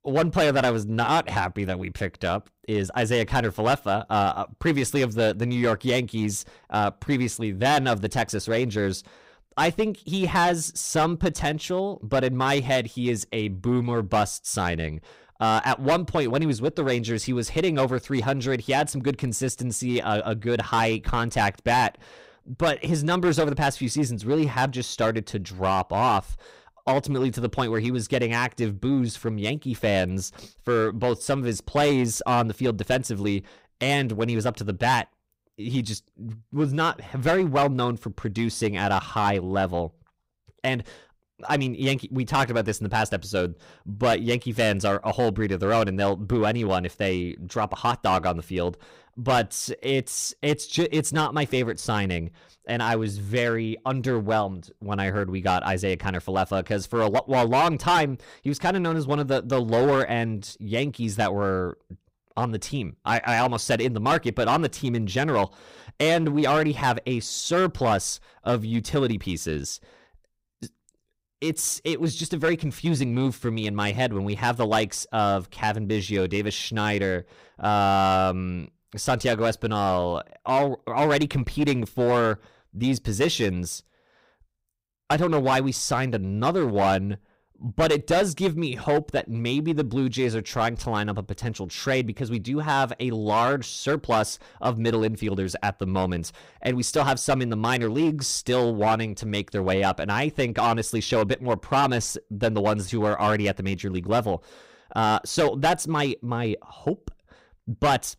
One player that I was not happy that we picked up is Isaiah Kiner Falefa, uh, previously of the, the New York Yankees, uh, previously then of the Texas Rangers. I think he has some potential, but in my head, he is a boomer bust signing. Uh, at one point when he was with the Rangers, he was hitting over 300. He had some good consistency, a, a good high contact bat, but his numbers over the past few seasons really have just started to drop off ultimately to the point where he was getting active boos from Yankee fans for both some of his plays on the field defensively and when he was up to the bat he just was not very well known for producing at a high level and i mean Yankee we talked about this in the past episode but Yankee fans are a whole breed of their own and they'll boo anyone if they drop a hot dog on the field but it's it's just it's not my favorite signing and I was very underwhelmed when I heard we got Isaiah Kiner Falefa because for a, well, a long time, he was kind of known as one of the, the lower end Yankees that were on the team. I, I almost said in the market, but on the team in general. And we already have a surplus of utility pieces. It's It was just a very confusing move for me in my head when we have the likes of Kevin Biggio, Davis Schneider, um, Santiago Espinal all already competing for. These positions. I don't know why we signed another one, but it does give me hope that maybe the Blue Jays are trying to line up a potential trade because we do have a large surplus of middle infielders at the moment. And we still have some in the minor leagues still wanting to make their way up. And I think, honestly, show a bit more promise than the ones who are already at the major league level. Uh, so that's my, my hope. But